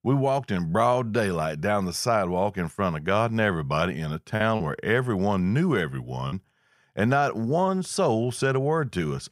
We walked in broad daylight down the sidewalk in front of God and everybody in a town where everyone knew everyone, and not one soul said a word to us